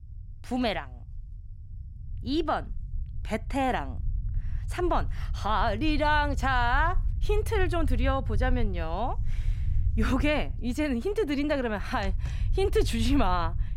부메랑. 2번, 베테랑. 3번, 하리랑. 자, 힌트를 좀 드려보자면요. 요게, 이제는 힌트 드린다 그러면, 아, 힌트 주지 마.